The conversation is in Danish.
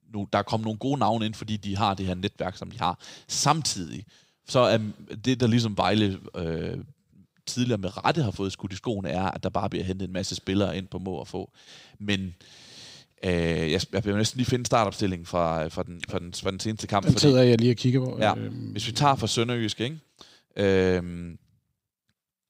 nu, der er kommet nogle gode navne ind, fordi de har det her netværk, som de har. Samtidig så er um, det, der ligesom Vejle øh, tidligere med rette har fået skudt i skoene, er, at der bare bliver hentet en masse spillere ind på må og få. Men øh, jeg, jeg, bliver næsten lige finde startopstillingen fra, fra den, fra, den, fra, den, seneste kamp. Den sidder jeg lige at kigge på. Øh, ja. hvis vi tager for Sønderjysk, ikke? Øh,